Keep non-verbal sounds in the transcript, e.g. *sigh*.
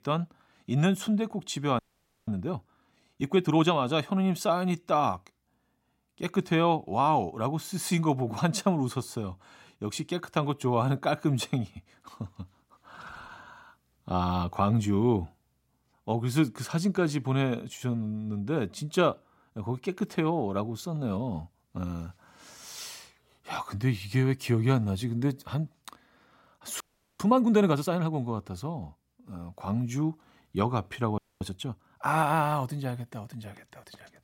있는 순대국 집에 왔는데요. 입구에 들어오자마자 현우님 사연이 딱 깨끗해요. 와우. 라고 쓰스인 거 보고 한참을 웃었어요. 역시 깨끗한 것 좋아하는 깔끔쟁이. *laughs* 아, 광주. 어, 그래서 그 사진까지 보내주셨는데, 진짜, 거기 깨끗해요. 라고 썼네요. 에. 야, 근데 이게 왜 기억이 안 나지? 근데 한 수만 군데는 가서 사인을 하고 온것 같아서, 어, 광주 역앞이라고 하셨죠? 아, 아, 아, 어딘지 알겠다. 어딘지 알겠다. 어딘지